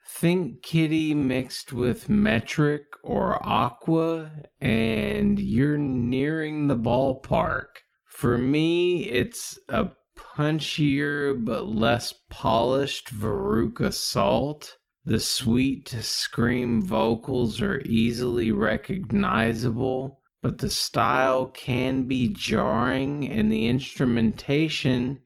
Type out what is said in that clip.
Think Kitty mixed with Metric or Aqua, and you're nearing the ballpark. For me, it's a punchier but less polished Veruca Salt. The sweet-to-scream vocals are easily recognizable, but the style can be jarring, and the instrumentation